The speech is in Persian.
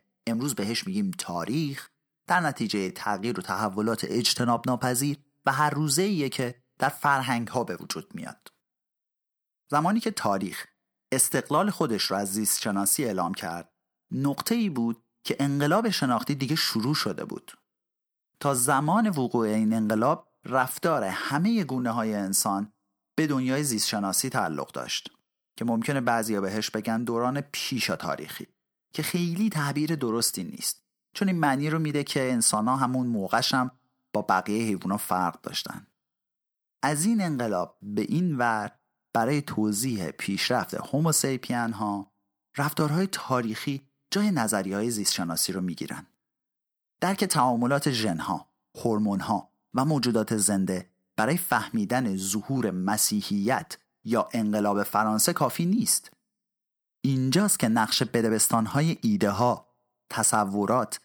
امروز بهش میگیم تاریخ در نتیجه تغییر و تحولات اجتناب ناپذیر و هر روزه که در فرهنگ ها به وجود میاد زمانی که تاریخ استقلال خودش را از زیست شناسی اعلام کرد نقطه ای بود که انقلاب شناختی دیگه شروع شده بود تا زمان وقوع این انقلاب رفتار همه گونه های انسان به دنیای زیستشناسی تعلق داشت که ممکنه بعضی ها بهش بگن دوران پیشا تاریخی که خیلی تعبیر درستی نیست چون این معنی رو میده که انسانها همون موقعش هم با بقیه حیوان فرق داشتن از این انقلاب به این ور برای توضیح پیشرفت هوموسیپین ها رفتارهای تاریخی جای نظریه های زیستشناسی رو میگیرند. که تعاملات ژنها خورمونها و موجودات زنده برای فهمیدن ظهور مسیحیت یا انقلاب فرانسه کافی نیست اینجاست که نقش بدبستانهای ایدهها تصورات